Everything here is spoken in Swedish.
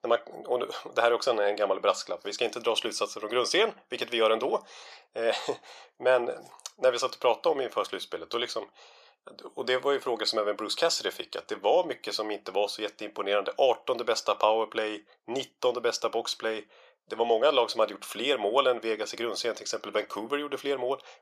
när man, och det här är också en gammal brasklapp, vi ska inte dra slutsatser från grundscenen, vilket vi gör ändå. Eh, men när vi satt och pratade om inför slutspelet, då liksom, och det var ju frågor som även Bruce Cassidy fick. Att det var mycket som inte var så jätteimponerande. 18e bästa powerplay, 19e bästa boxplay. Det var många lag som hade gjort fler mål än Vegas i grundserien. Till exempel Vancouver gjorde fler mål.